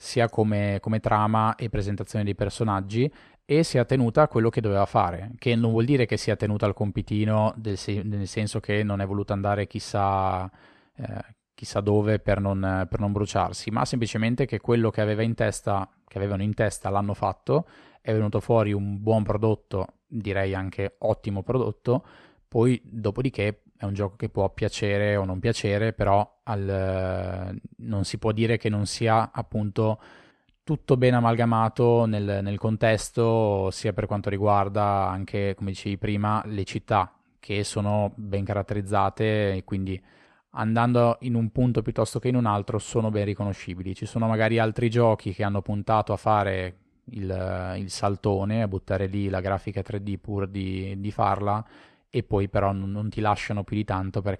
sia come, come trama e presentazione dei personaggi. E si è tenuta a quello che doveva fare. Che non vuol dire che si sia tenuta al compitino se- nel senso che non è voluta andare chissà, eh, chissà dove per non, per non bruciarsi, ma semplicemente che quello che, aveva in testa, che avevano in testa l'hanno fatto. È venuto fuori un buon prodotto, direi anche ottimo prodotto. Poi, dopodiché, è un gioco che può piacere o non piacere, però al, eh, non si può dire che non sia, appunto. Tutto ben amalgamato nel, nel contesto, sia per quanto riguarda anche, come dicevi prima, le città che sono ben caratterizzate e quindi andando in un punto piuttosto che in un altro sono ben riconoscibili. Ci sono magari altri giochi che hanno puntato a fare il, il saltone, a buttare lì la grafica 3D pur di, di farla e poi però non ti lasciano più di tanto